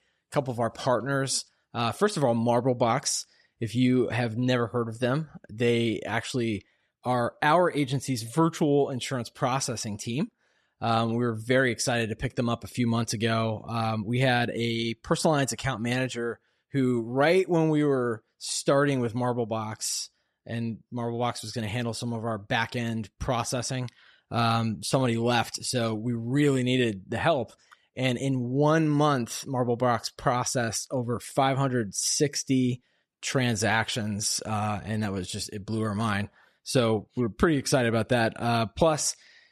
couple of our partners. Uh, first of all, Marblebox. If you have never heard of them, they actually our, our agency's virtual insurance processing team. Um, we were very excited to pick them up a few months ago. Um, we had a personal personalized account manager who, right when we were starting with Marblebox and Marblebox was going to handle some of our back end processing, um, somebody left. So we really needed the help. And in one month, Marblebox processed over 560 transactions. Uh, and that was just, it blew our mind. So we're pretty excited about that. Uh, plus,